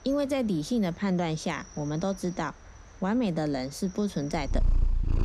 因为在理性的判断下，我们都知道完美的人是不存在的